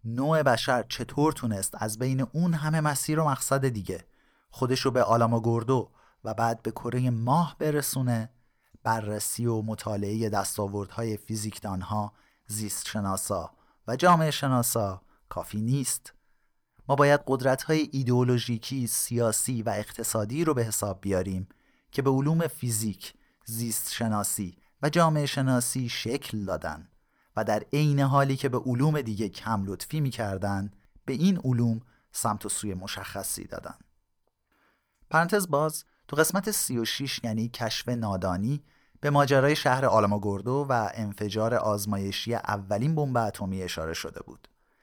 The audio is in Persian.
نوع بشر چطور تونست از بین اون همه مسیر و مقصد دیگه خودش رو به آلاما گردو و بعد به کره ماه برسونه بررسی و مطالعه دستاوردهای فیزیکدانها زیستشناسا و جامعه شناسا کافی نیست ما باید قدرتهای ایدئولوژیکی، سیاسی و اقتصادی رو به حساب بیاریم که به علوم فیزیک، زیست شناسی و جامعه شناسی شکل دادن و در عین حالی که به علوم دیگه کم لطفی می کردن به این علوم سمت و سوی مشخصی دادن پرانتز باز تو قسمت سی و شیش یعنی کشف نادانی به ماجرای شهر آلما و, و انفجار آزمایشی اولین بمب اتمی اشاره شده بود